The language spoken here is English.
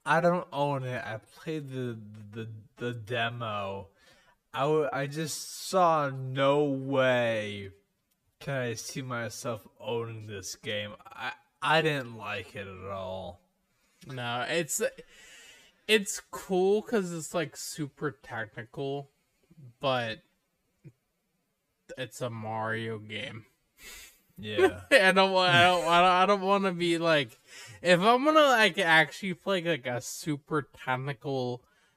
I don't own it. I played the, the, the, demo. I, I just saw no way can I see myself owning this game. I, I didn't like it at all. No, it's, it's cool because it's, like, super technical, but it's a Mario game. Yeah. I, don't, I I don't want to be, like, if I'm going to, like, actually play, like, a super technical